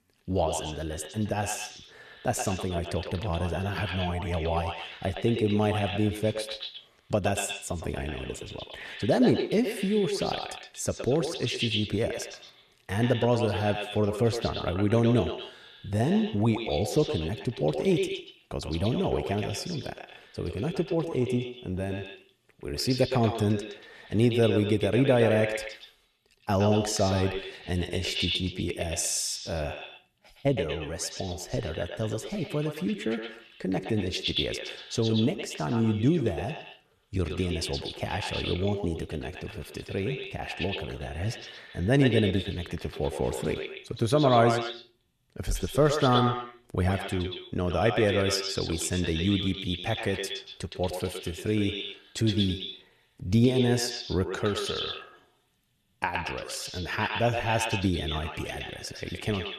was in the list and that's that's something I talked about is and I have no idea why I think it might have been fixed, but that's something I noticed as well so that means if your site supports https and the browser have for the first time right we don't know then we also connect to port eighty because we don't know we cannot't assume that so we connect to port eighty and then we receive the content and either we get a redirect alongside an https uh, Header response header that tells us, Hey, for the future, connect in HTTPS. So, next time you do that, your DNS will be cached, so you won't need to connect to 53, cached locally, that is, and then you're going to be connected to 443. So, to summarize, if it's the first time, we have to know the IP address, so we send a UDP packet to port 53 to the DNS recursor. Address and ha- that has to be an IP address, right? You cannot